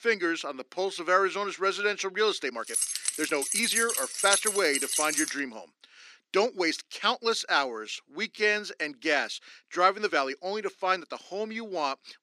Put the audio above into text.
fingers on the pulse of Arizona's residential real estate market, there's no easier or faster way to find your dream home. Don't waste countless hours, weekends, and gas driving the valley only to find that the home you want